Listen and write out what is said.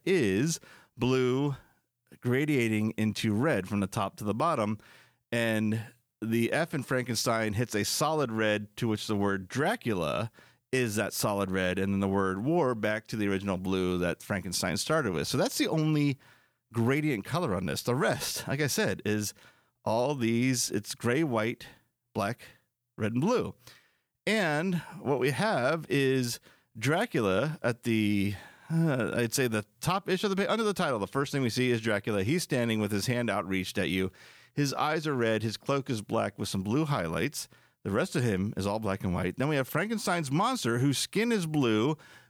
is blue. Gradiating into red from the top to the bottom. And the F in Frankenstein hits a solid red to which the word Dracula is that solid red, and then the word war back to the original blue that Frankenstein started with. So that's the only gradient color on this. The rest, like I said, is all these. It's gray, white, black, red, and blue. And what we have is Dracula at the uh, i'd say the top issue of the under the title the first thing we see is dracula he's standing with his hand outreached at you his eyes are red his cloak is black with some blue highlights the rest of him is all black and white then we have frankenstein's monster whose skin is blue